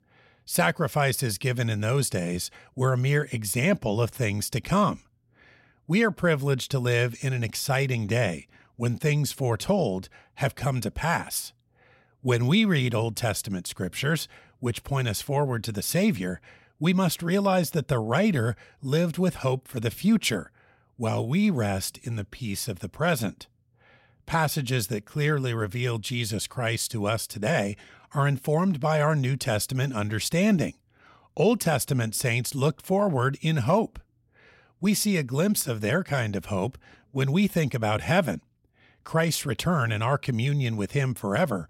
sacrifices given in those days were a mere example of things to come. We are privileged to live in an exciting day when things foretold have come to pass. When we read Old Testament scriptures which point us forward to the Savior, we must realize that the writer lived with hope for the future, while we rest in the peace of the present. Passages that clearly reveal Jesus Christ to us today are informed by our New Testament understanding. Old Testament saints looked forward in hope we see a glimpse of their kind of hope when we think about heaven. Christ's return and our communion with him forever